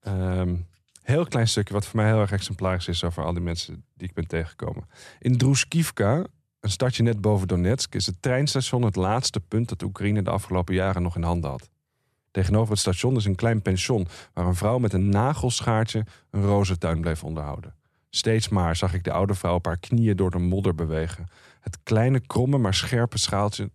heel klein stukje, wat voor mij heel erg exemplarisch is over al die mensen die ik ben tegengekomen. In Druskivka, een stadje net boven Donetsk, is het treinstation het laatste punt dat Oekraïne de afgelopen jaren nog in handen had. Tegenover het station is een klein pension waar een vrouw met een nagelschaartje een rozentuin bleef onderhouden. Steeds maar zag ik de oude vrouw een paar knieën door de modder bewegen, het kleine, kromme maar scherpe schaaltje,